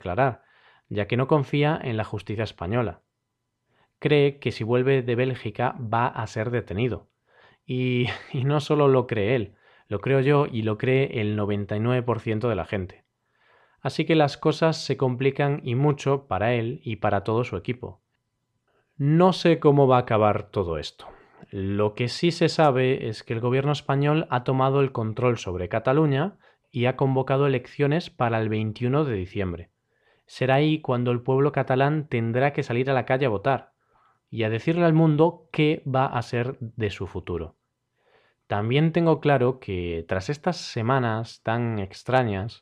ya que no confía en la justicia española. Cree que si vuelve de Bélgica va a ser detenido. Y, y no solo lo cree él, lo creo yo y lo cree el 99% de la gente. Así que las cosas se complican y mucho para él y para todo su equipo. No sé cómo va a acabar todo esto. Lo que sí se sabe es que el gobierno español ha tomado el control sobre Cataluña y ha convocado elecciones para el 21 de diciembre. Será ahí cuando el pueblo catalán tendrá que salir a la calle a votar y a decirle al mundo qué va a ser de su futuro. También tengo claro que, tras estas semanas tan extrañas,